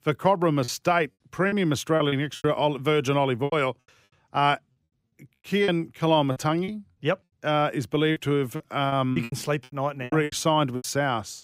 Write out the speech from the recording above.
for Cobra Estate Premium Australian Extra Virgin Olive Oil. Uh, Kian Kalamatangi. Uh, is believed to have um you can sleep at night now signed with South.